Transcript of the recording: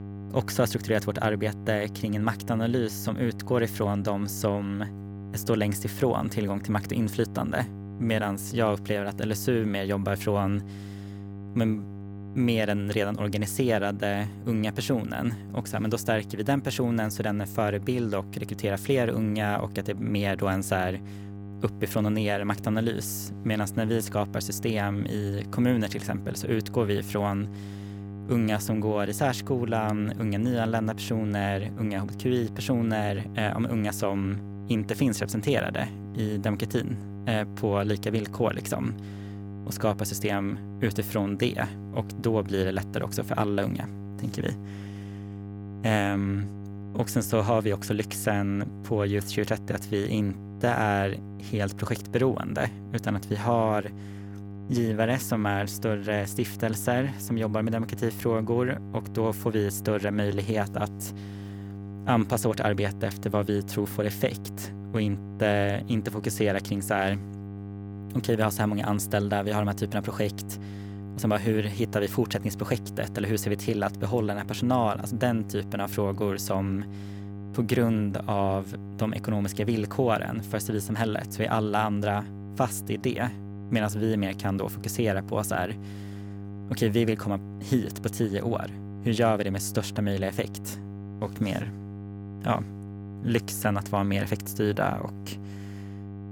också har strukturerat vårt arbete kring en maktanalys som utgår ifrån de som står längst ifrån tillgång till makt och inflytande. Medan jag upplever att LSU mer jobbar från mer än redan organiserade unga personen. Här, men då stärker vi den personen så den är förebild och rekryterar fler unga och att det är mer då en så här- uppifrån och ner maktanalys. Medan när vi skapar system i kommuner till exempel så utgår vi från unga som går i särskolan, unga nyanlända personer, unga hbtqi-personer, eh, unga som inte finns representerade i demokratin eh, på lika villkor. Liksom, och skapa system utifrån det. Och då blir det lättare också för alla unga, tänker vi. Eh, och sen så har vi också lyxen på Youth2030 att vi inte är helt projektberoende, utan att vi har givare som är större stiftelser som jobbar med demokratifrågor och då får vi större möjlighet att anpassa vårt arbete efter vad vi tror får effekt och inte, inte fokusera kring så här okej, okay, vi har så här många anställda, vi har de här typen av projekt och sen bara hur hittar vi fortsättningsprojektet eller hur ser vi till att behålla den här personalen, alltså den typen av frågor som på grund av de ekonomiska villkoren för civilsamhället så är alla andra fast i det. Medan vi mer kan då fokusera på så här, okej okay, vi vill komma hit på tio år. Hur gör vi det med största möjliga effekt och mer, ja, lyxen att vara mer effektstyrda och